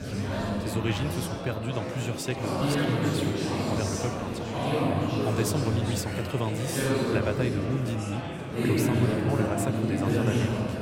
Ses origines se sont perdues dans plusieurs siècles de discrimination envers le peuple indien. En décembre 1890, la bataille de Wundin-ni clôt symboliquement le massacre des Indiens d'Amérique.